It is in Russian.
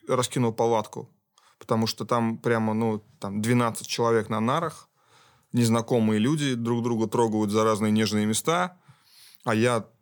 раскинул палатку, потому что там прямо, ну, там 12 человек на нарах, незнакомые люди друг друга трогают за разные нежные места, а я